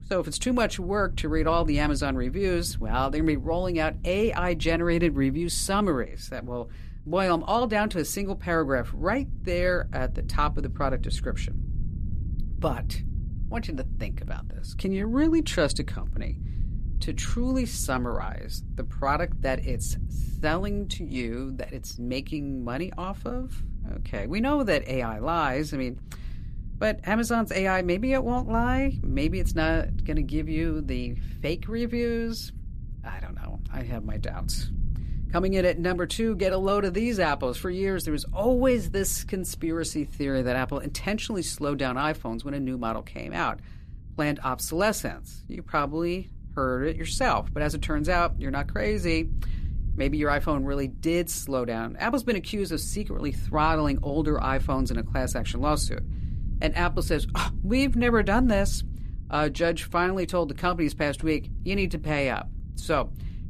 so if it's too much work to read all the amazon reviews well they're going to be rolling out ai generated review summaries that will boil them all down to a single paragraph right there at the top of the product description but i want you to think about this can you really trust a company to truly summarize the product that it's selling to you, that it's making money off of? Okay, we know that AI lies. I mean, but Amazon's AI, maybe it won't lie. Maybe it's not going to give you the fake reviews. I don't know. I have my doubts. Coming in at number two, get a load of these apples. For years, there was always this conspiracy theory that Apple intentionally slowed down iPhones when a new model came out. Planned obsolescence. You probably heard it yourself but as it turns out you're not crazy maybe your iphone really did slow down apple's been accused of secretly throttling older iphones in a class action lawsuit and apple says oh, we've never done this a judge finally told the companies past week you need to pay up so